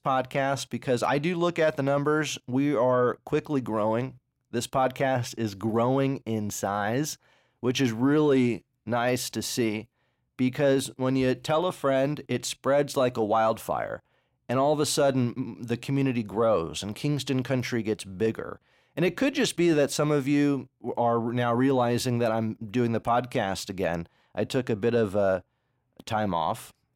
podcast? Because I do look at the numbers. We are quickly growing. This podcast is growing in size, which is really nice to see. Because when you tell a friend, it spreads like a wildfire. And all of a sudden, the community grows, and Kingston Country gets bigger. And it could just be that some of you are now realizing that I'm doing the podcast again. I took a bit of a time off.